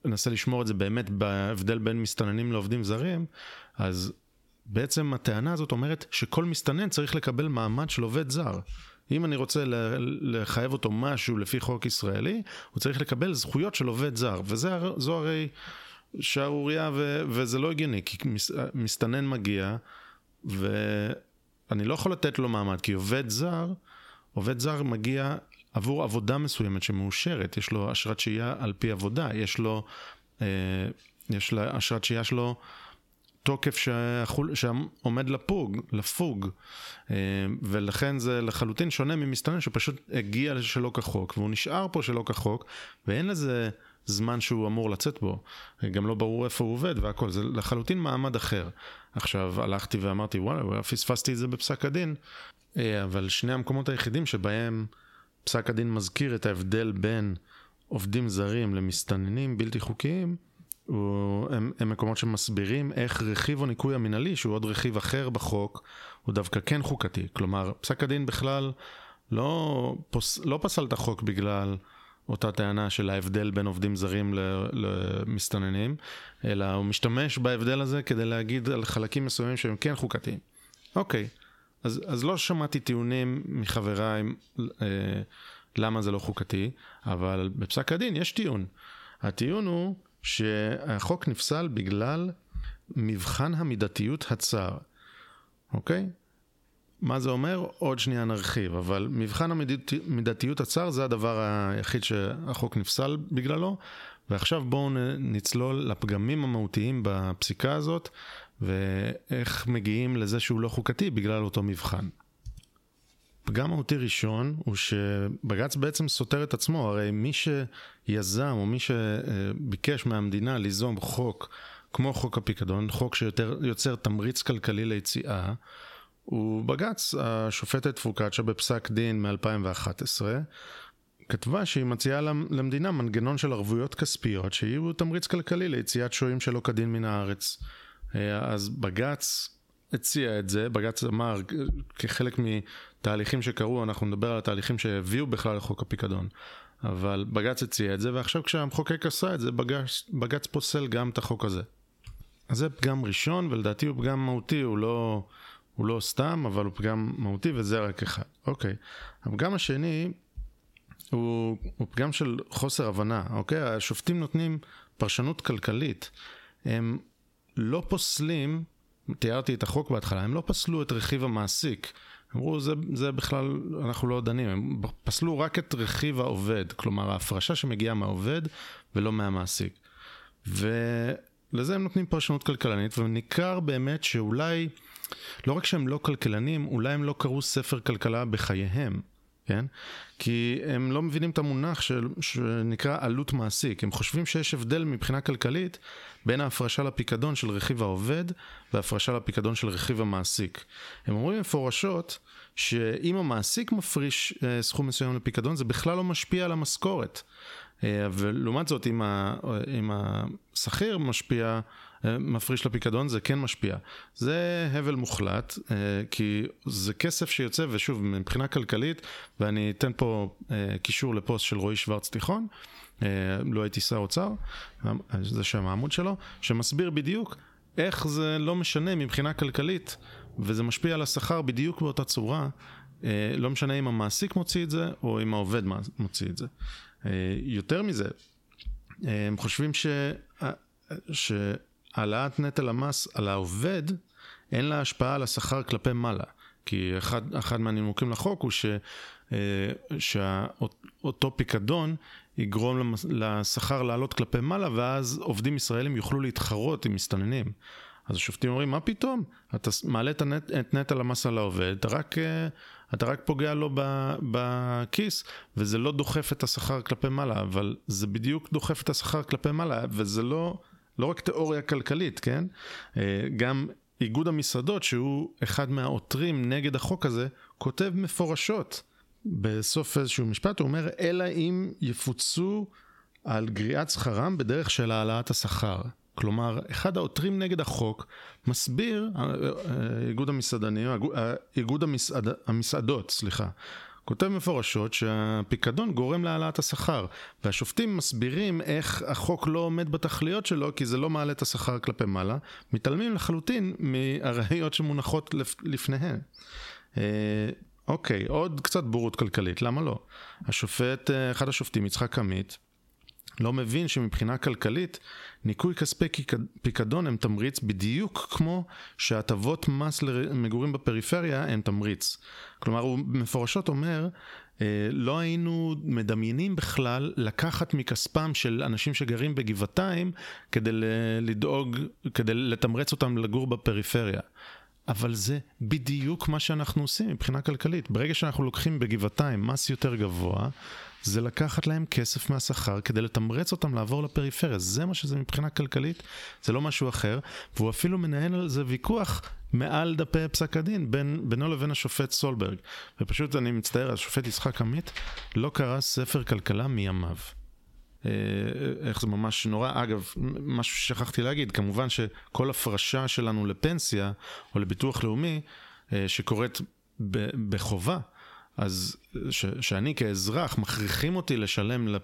אנסה לשמור את זה באמת בהבדל בין מסתננים לעובדים זרים, אז בעצם הטענה הזאת אומרת שכל מסתנן צריך לקבל מעמד של עובד זר. אם אני רוצה לחייב אותו משהו לפי חוק ישראלי, הוא צריך לקבל זכויות של עובד זר. וזו הרי... שערורייה, ו... וזה לא הגיוני, כי מס... מסתנן מגיע, ואני לא יכול לתת לו מעמד, כי עובד זר, עובד זר מגיע עבור עבודה מסוימת שמאושרת, יש לו אשרת שהייה על פי עבודה, יש לו אה, יש לה אשרת שהייה שלו תוקף שחול... שעומד לפוג, לפוג אה, ולכן זה לחלוטין שונה ממסתנן שפשוט הגיע שלא כחוק, והוא נשאר פה שלא כחוק, ואין לזה זמן שהוא אמור לצאת בו. גם לא ברור איפה הוא עובד והכל, זה לחלוטין מעמד אחר. עכשיו, הלכתי ואמרתי, וואלה, פספסתי את זה בפסק הדין, yeah, אבל שני המקומות היחידים שבהם פסק הדין מזכיר את ההבדל בין עובדים זרים למסתננים בלתי חוקיים, ו... הם, הם מקומות שמסבירים איך רכיב או ניקוי המנהלי, שהוא עוד רכיב אחר בחוק, הוא דווקא כן חוקתי. כלומר, פסק הדין בכלל לא, פוס... לא פסל את החוק בגלל... אותה טענה של ההבדל בין עובדים זרים למסתננים, אלא הוא משתמש בהבדל הזה כדי להגיד על חלקים מסוימים שהם כן חוקתיים. אוקיי, אז, אז לא שמעתי טיעונים מחבריי אה, למה זה לא חוקתי, אבל בפסק הדין יש טיעון. הטיעון הוא שהחוק נפסל בגלל מבחן המידתיות הצער, אוקיי? מה זה אומר? עוד שנייה נרחיב, אבל מבחן המידתיות המדת, הצר זה הדבר היחיד שהחוק נפסל בגללו, ועכשיו בואו נצלול לפגמים המהותיים בפסיקה הזאת, ואיך מגיעים לזה שהוא לא חוקתי בגלל אותו מבחן. פגם מהותי ראשון הוא שבג"ץ בעצם סותר את עצמו, הרי מי שיזם או מי שביקש מהמדינה ליזום חוק כמו חוק הפיקדון, חוק שיוצר תמריץ כלכלי ליציאה, הוא בגץ, השופטת פוקאצ'ה בפסק דין מ-2011, כתבה שהיא מציעה למדינה מנגנון של ערבויות כספיות, שיהיו תמריץ כלכלי ליציאת שוהים שלא כדין מן הארץ. אז בג"ץ הציע את זה, בג"ץ אמר, כחלק מתהליכים שקרו, אנחנו נדבר על התהליכים שהביאו בכלל לחוק הפיקדון, אבל בג"ץ הציע את זה, ועכשיו כשהמחוקק עשה את זה, בג"ץ, בגץ פוסל גם את החוק הזה. אז זה פגם ראשון, ולדעתי הוא פגם מהותי, הוא לא... הוא לא סתם, אבל הוא פגם מהותי, וזה רק אחד. אוקיי. הפגם השני, הוא, הוא פגם של חוסר הבנה, אוקיי? השופטים נותנים פרשנות כלכלית. הם לא פוסלים, תיארתי את החוק בהתחלה, הם לא פסלו את רכיב המעסיק. אמרו, זה, זה בכלל, אנחנו לא דנים, הם פסלו רק את רכיב העובד. כלומר, ההפרשה שמגיעה מהעובד ולא מהמעסיק. ולזה הם נותנים פרשנות כלכלנית, וניכר באמת שאולי... לא רק שהם לא כלכלנים, אולי הם לא קראו ספר כלכלה בחייהם, כן? כי הם לא מבינים את המונח שנקרא עלות מעסיק. הם חושבים שיש הבדל מבחינה כלכלית בין ההפרשה לפיקדון של רכיב העובד והפרשה לפיקדון של רכיב המעסיק. הם אומרים מפורשות שאם המעסיק מפריש סכום מסוים לפיקדון, זה בכלל לא משפיע על המשכורת. אבל לעומת זאת, אם השכיר משפיע... מפריש לפיקדון, זה כן משפיע. זה הבל מוחלט, כי זה כסף שיוצא, ושוב, מבחינה כלכלית, ואני אתן פה קישור לפוסט של רועי שוורץ תיכון, לו לא הייתי שר אוצר, זה שם העמוד שלו, שמסביר בדיוק איך זה לא משנה מבחינה כלכלית, וזה משפיע על השכר בדיוק באותה צורה, לא משנה אם המעסיק מוציא את זה, או אם העובד מוציא את זה. יותר מזה, הם חושבים ש... ש... העלאת נטל המס על העובד, אין לה השפעה על השכר כלפי מעלה. כי אחד, אחד מהנימוקים לחוק הוא שאותו שא, פיקדון יגרום לשכר לעלות כלפי מעלה, ואז עובדים ישראלים יוכלו להתחרות עם מסתננים. אז השופטים אומרים, מה פתאום? אתה מעלה את, נט, את נטל המס על העובד, רק, אתה רק פוגע לו בכיס, וזה לא דוחף את השכר כלפי מעלה, אבל זה בדיוק דוחף את השכר כלפי מעלה, וזה לא... לא רק תיאוריה כלכלית, כן? גם איגוד המסעדות, שהוא אחד מהעותרים נגד החוק הזה, כותב מפורשות בסוף איזשהו משפט, הוא אומר, אלא אם יפוצו על גריעת שכרם בדרך של העלאת השכר. כלומר, אחד העותרים נגד החוק מסביר, איגוד המסעדנים, איגוד המסעד... המסעדות, סליחה. כותב מפורשות שהפיקדון גורם להעלאת השכר והשופטים מסבירים איך החוק לא עומד בתכליות שלו כי זה לא מעלה את השכר כלפי מעלה, מתעלמים לחלוטין מהראיות שמונחות לפ... לפניהן. אה, אוקיי, עוד קצת בורות כלכלית, למה לא? השופט, אחד השופטים, יצחק עמית, לא מבין שמבחינה כלכלית ניכוי כספי פיקדון הם תמריץ בדיוק כמו שהטבות מס למגורים בפריפריה הם תמריץ. כלומר, הוא מפורשות אומר, לא היינו מדמיינים בכלל לקחת מכספם של אנשים שגרים בגבעתיים כדי לדאוג, כדי לתמרץ אותם לגור בפריפריה. אבל זה בדיוק מה שאנחנו עושים מבחינה כלכלית. ברגע שאנחנו לוקחים בגבעתיים מס יותר גבוה, זה לקחת להם כסף מהשכר כדי לתמרץ אותם לעבור לפריפריה. זה מה שזה מבחינה כלכלית, זה לא משהו אחר, והוא אפילו מנהל על זה ויכוח. מעל דפי פסק הדין, בין, בינו לבין השופט סולברג. ופשוט, אני מצטער, השופט יצחק עמית, לא קרא ספר כלכלה מימיו. איך זה ממש נורא, אגב, מה ששכחתי להגיד, כמובן שכל הפרשה שלנו לפנסיה, או לביטוח לאומי, שקורית ב- בחובה, אז ש- שאני כאזרח מכריחים אותי לשלם